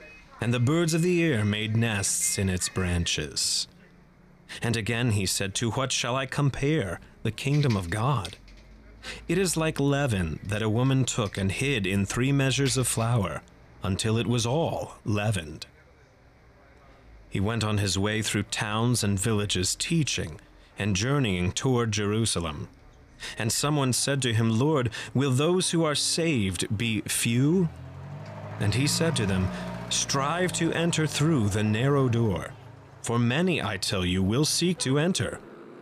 and the birds of the air made nests in its branches. And again he said, To what shall I compare the kingdom of God? It is like leaven that a woman took and hid in three measures of flour until it was all leavened. He went on his way through towns and villages, teaching and journeying toward Jerusalem. And someone said to him, Lord, will those who are saved be few? And he said to them, Strive to enter through the narrow door, for many, I tell you, will seek to enter